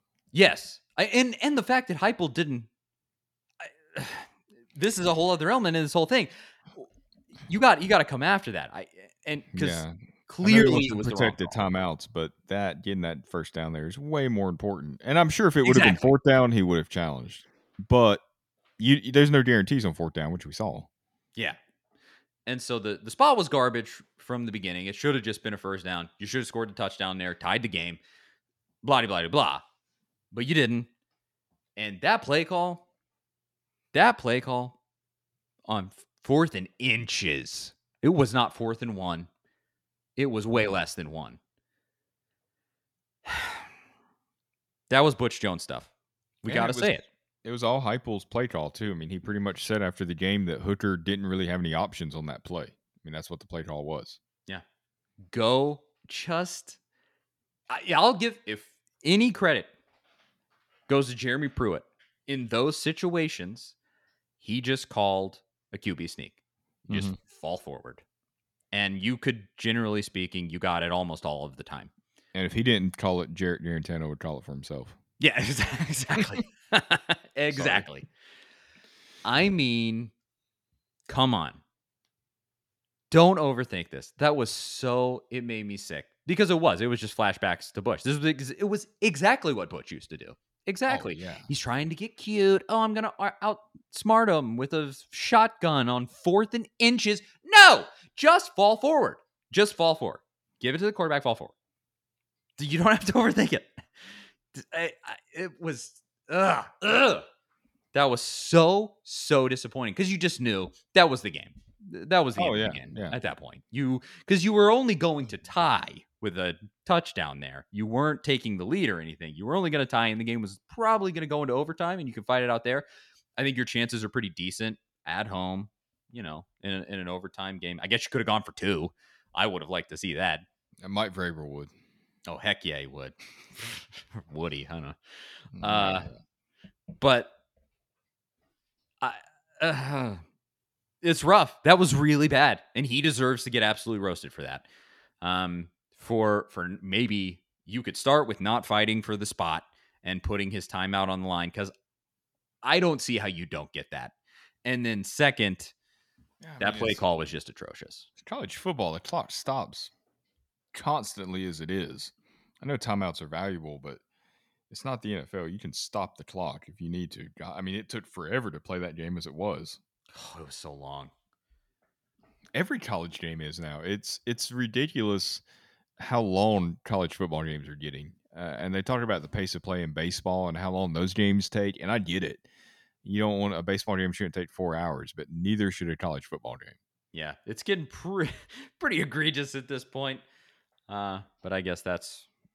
Yes, I, and and the fact that Heupel didn't. I, this is a whole other element in this whole thing. You got you got to come after that. I and because yeah. clearly protect protected the timeouts, but that getting that first down there is way more important. And I'm sure if it exactly. would have been fourth down, he would have challenged. But you, there's no guarantees on fourth down, which we saw. Yeah. And so the the spot was garbage from the beginning. It should have just been a first down. You should have scored the touchdown there, tied the game, blah, blah, blah. But you didn't. And that play call, that play call on fourth and inches, it was not fourth and one. It was way less than one. that was Butch Jones stuff. We yeah, got to say it. It was all pools play call, too. I mean, he pretty much said after the game that Hooker didn't really have any options on that play. I mean, that's what the play call was. Yeah. Go just. I, I'll give if any credit goes to Jeremy Pruitt in those situations, he just called a QB sneak. You just mm-hmm. fall forward. And you could, generally speaking, you got it almost all of the time. And if he didn't call it, Jarrett Garantano would call it for himself. Yeah, exactly. exactly. Sorry. I mean, come on. Don't overthink this. That was so it made me sick because it was. It was just flashbacks to Bush. This was. It was exactly what Bush used to do. Exactly. Oh, yeah. He's trying to get cute. Oh, I'm gonna outsmart him with a shotgun on fourth and inches. No, just fall forward. Just fall forward. Give it to the quarterback. Fall forward. You don't have to overthink it. I, I, it was ugh, ugh. That was so so disappointing because you just knew that was the game. That was the oh, yeah, game yeah. at that point. You because you were only going to tie with a touchdown there. You weren't taking the lead or anything. You were only going to tie, and the game was probably going to go into overtime, and you can fight it out there. I think your chances are pretty decent at home. You know, in, a, in an overtime game, I guess you could have gone for two. I would have liked to see that. And Mike Vrabel would oh heck yeah he would woody huh-uh mm-hmm. yeah. but I, uh, it's rough that was really bad and he deserves to get absolutely roasted for that um, for for maybe you could start with not fighting for the spot and putting his time out on the line because i don't see how you don't get that and then second yeah, that mean, play call was just atrocious college football the clock stops constantly as it is i know timeouts are valuable but it's not the nfl you can stop the clock if you need to i mean it took forever to play that game as it was oh, it was so long every college game is now it's it's ridiculous how long college football games are getting uh, and they talk about the pace of play in baseball and how long those games take and i get it you don't want a baseball game shouldn't take four hours but neither should a college football game yeah it's getting pre- pretty egregious at this point uh, but I guess that's